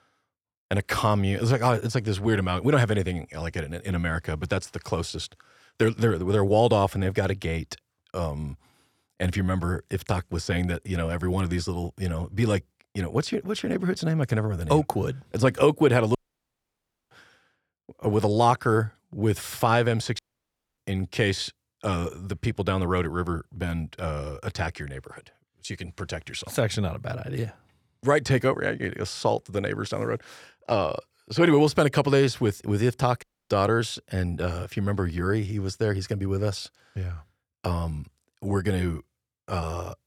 and a commune. It's like oh, it's like this weird amount. We don't have anything you know, like it in, in America, but that's the closest. They're they're they're walled off and they've got a gate. Um, and if you remember, if Doc was saying that, you know, every one of these little, you know, be like. You know, what's, your, what's your neighborhood's name? I can never remember the name. Oakwood. It's like Oakwood had a little with a locker with five M16s in case uh, the people down the road at River Bend uh, attack your neighborhood. So you can protect yourself. It's actually not a bad idea. Right, take over. Yeah, assault the neighbors down the road. Uh, so anyway, we'll spend a couple of days with with Iftok daughters. And uh, if you remember Yuri, he was there. He's going to be with us. Yeah. Um, we're going uh,